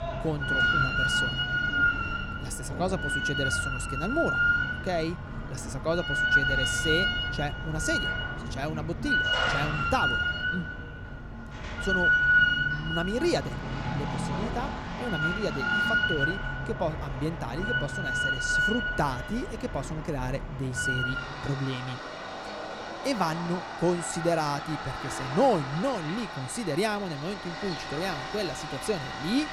contro una persona. La stessa cosa può succedere se sono schiena al muro, ok? La stessa cosa può succedere se c'è una sedia, se c'è una bottiglia, se c'è un tavolo. Mm. Sono una miriade le possibilità e una miriade di fattori che po- ambientali che possono essere sfruttati e che possono creare dei seri problemi e vanno considerati perché se noi non li consideriamo nel momento in cui ci troviamo in quella situazione lì